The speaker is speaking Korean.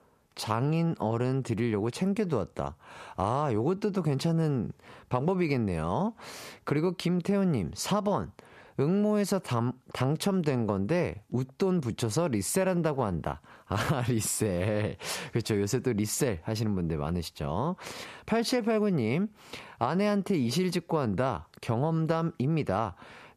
장인어른 드리려고 챙겨두었다. 아, 요것도 또 괜찮은 방법이겠네요. 그리고 김태훈님 4번. 응모에서 당첨된 건데 웃돈 붙여서 리셀 한다고 한다. 아 리셀. 그렇죠. 요새 또 리셀 하시는 분들 많으시죠. 8 7 8구 님. 아내한테 이실 직고한다. 경험담입니다.